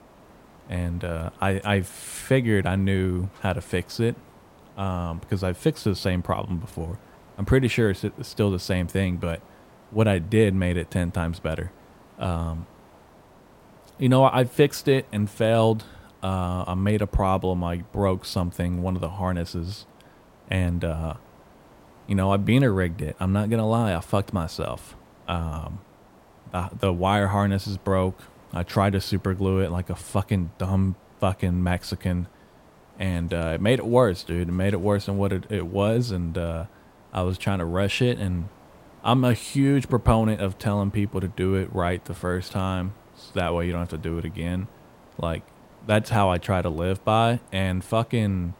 and uh i I figured I knew how to fix it. Um, because I fixed the same problem before. I'm pretty sure it's still the same thing, but what I did made it 10 times better. Um, you know, I fixed it and failed. Uh, I made a problem. I broke something, one of the harnesses and, uh, you know, I've been a rigged it. I'm not going to lie. I fucked myself. Um, the, the wire harness is broke. I tried to super glue it like a fucking dumb fucking Mexican and uh, it made it worse dude it made it worse than what it, it was and uh, i was trying to rush it and i'm a huge proponent of telling people to do it right the first time so that way you don't have to do it again like that's how i try to live by and fucking